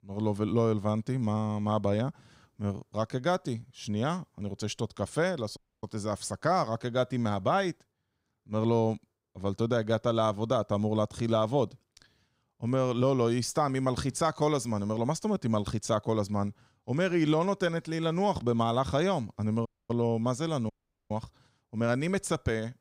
לו, לא, לא הבנתי, מה, מה הבעיה? אומר, רק הגעתי, שנייה, אני רוצה לשתות קפה, לעשות איזו הפסקה, רק הגעתי מהבית. אומר לו, אבל אתה יודע, הגעת לעבודה, אתה אמור להתחיל לעבוד. אומר, לא, לא, היא סתם, היא מלחיצה כל הזמן. אומר לו, מה זאת אומרת היא מלחיצה כל הזמן? אומר, היא לא נותנת לי לנוח במהלך היום. אני אומר לו, מה זה לנוח? הוא אומר, אני מצפה